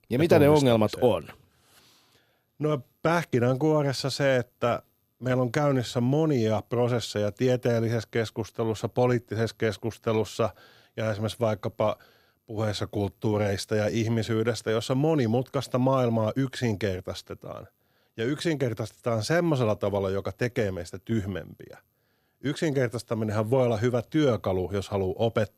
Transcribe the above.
ja mitä ne ongelmat on? No, pähkinän kuoressa se, että meillä on käynnissä monia prosesseja tieteellisessä keskustelussa, poliittisessa keskustelussa ja esimerkiksi vaikkapa puheessa kulttuureista ja ihmisyydestä, jossa monimutkaista maailmaa yksinkertaistetaan. Ja yksinkertaistetaan semmoisella tavalla, joka tekee meistä tyhmempiä. Yksinkertaistaminenhan voi olla hyvä työkalu, jos haluaa